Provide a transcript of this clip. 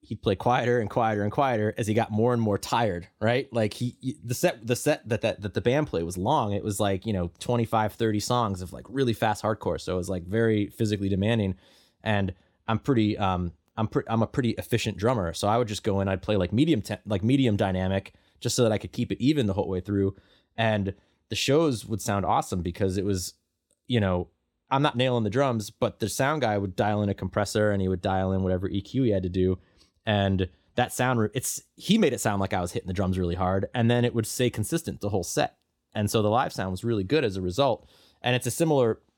he'd play quieter and quieter and quieter as he got more and more tired right like he, he the set the set that that, that the band play was long it was like you know 25 30 songs of like really fast hardcore so it was like very physically demanding and i'm pretty um i'm pretty i'm a pretty efficient drummer so i would just go in i'd play like medium te- like medium dynamic just so that i could keep it even the whole way through and the shows would sound awesome because it was you know i'm not nailing the drums but the sound guy would dial in a compressor and he would dial in whatever eq he had to do and that sound it's he made it sound like I was hitting the drums really hard and then it would stay consistent the whole set. And so the live sound was really good as a result. And it's a similar